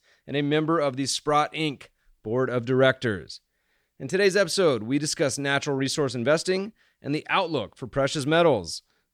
and a member of the sprott inc Board of Directors. In today's episode, we discuss natural resource investing and the outlook for precious metals.